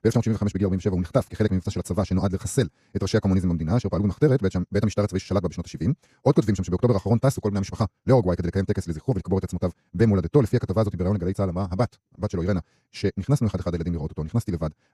ב-1975, בגיל 47, הוא נחטף כחלק ממבצע של הצבא שנועד לחסל את ראשי הקומוניזם במדינה, אשר פעלו במחתרת בעת, שם, בעת המשטר הצבאי ששלט בה בשנות ה-70. עוד כותבים שם שבאוקטובר האחרון טסו כל בני המשפחה. לאורוגוואי כדי לקיים טקס לזכרו ולקבור את עצמותיו במולדתו. לפי הכתבה הזאתי בראיון לגלי צהל אמרה, הבת, הבת שלו אירנה, שנכנסנו אחד אחד הילדים לראות אותו, נכנסתי לבד,